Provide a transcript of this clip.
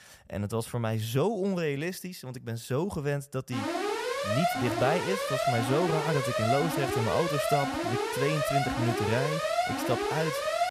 En het was voor mij zo onrealistisch. Want ik ben zo gewend dat hij niet dichtbij is. Het was voor mij zo raar dat ik in Loosdrecht in mijn auto stap. Dat ik 22 minuten rij. Ik stap uit